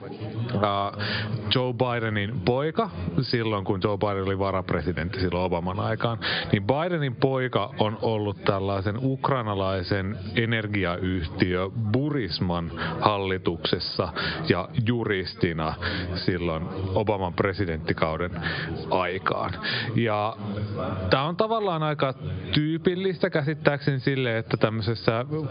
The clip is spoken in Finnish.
Joe Bidenin poika silloin, kun Joe Biden oli varapresidentti silloin Obaman aikaan. Niin Bidenin poika on ollut tällaisen ukrainalaisen energiayhtiö Burisman hallituksessa ja juristina silloin Obaman presidenttikauden aikaan. Ja tämä on tavallaan aika tyypillistä käsittääkseni sille, että tämmöisessä